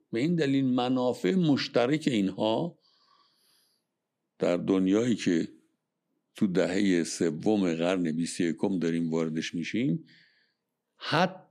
به این دلیل منافع مشترک اینها در دنیایی که تو دهه سوم قرن بیستی کم داریم واردش میشیم